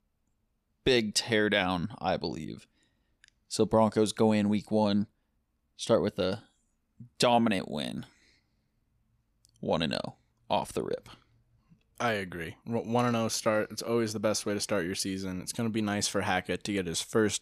big teardown, I believe. So, Broncos go in week one, start with a dominant win 1 0 off the rip. I agree. One and zero start. It's always the best way to start your season. It's going to be nice for Hackett to get his